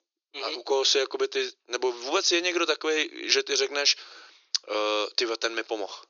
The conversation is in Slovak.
A u koho si ty... Nebo vôbec je niekto takovej, že ty řekneš, ty uh, ty ten mi pomohl.